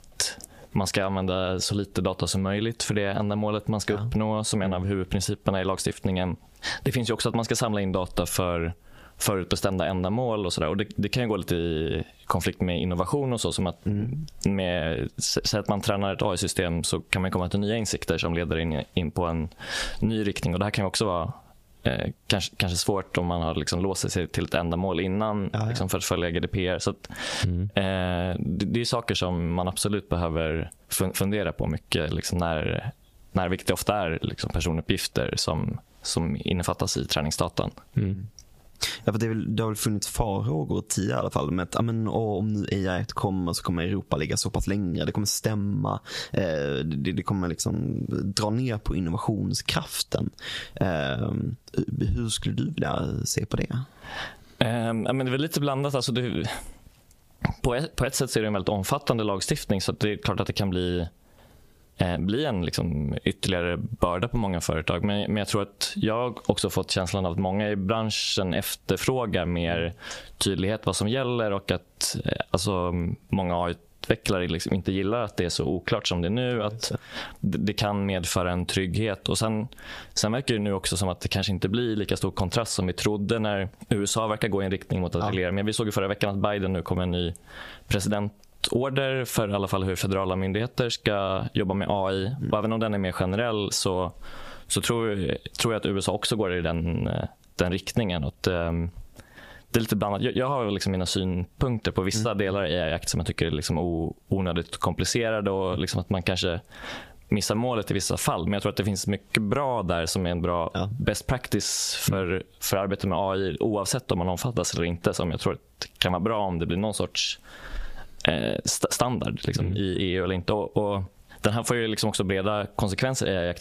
man ska använda så lite data som möjligt för det ändamålet man ska ja. uppnå som mm. en av huvudprinciperna i lagstiftningen. Det finns ju också att man ska samla in data för förutbestämda ändamål och sådär och det, det kan ju gå lite i konflikt med innovation och så. Säg att, mm. att man tränar ett AI-system, så kan man komma till nya insikter, som leder in, in på en ny riktning. Och det här kan också vara eh, kanske, kanske svårt om man har liksom, låst sig till ett enda mål innan, ja, ja. Liksom, för att följa GDPR. Mm. Eh, det, det är saker som man absolut behöver fun- fundera på mycket, liksom, när, när viktigt det ofta är, liksom, personuppgifter, som, som innefattas i träningsdatan. Mm. Ja, för det, väl, det har väl funnits farhågor tidigare i alla fall, med att men, åh, om nu ai kommer så kommer Europa ligga så pass längre, det kommer stämma, eh, det, det kommer liksom dra ner på innovationskraften. Eh, hur skulle du vilja se på det? Um, I mean, det är väl lite blandat. Alltså, du, på, ett, på ett sätt så är det en väldigt omfattande lagstiftning, så det är klart att det kan bli Eh, blir en liksom, ytterligare börda på många företag. Men, men jag tror att jag också fått känslan av att många i branschen efterfrågar mer tydlighet vad som gäller och att eh, alltså, många AI-utvecklare liksom inte gillar att det är så oklart som det är nu, att det, det kan medföra en trygghet. Och sen, sen verkar det nu också som att det kanske inte blir lika stor kontrast som vi trodde när USA verkar gå i en riktning mot att ja. reglera. Men vi såg ju förra veckan att Biden nu kommer en ny president order för i alla fall hur federala myndigheter ska jobba med AI. Och mm. Även om den är mer generell, så, så tror, tror jag att USA också går i den riktningen. Jag har liksom mina synpunkter på vissa mm. delar i ai som jag tycker är liksom o, onödigt komplicerade och liksom att man kanske missar målet i vissa fall. Men jag tror att det finns mycket bra där som är en bra ja. best practice för, mm. för arbete med AI, oavsett om man omfattas eller inte, Så jag tror att det kan vara bra om det blir någon sorts standard liksom, mm. i EU eller inte. Och, och den här får ju liksom också breda konsekvenser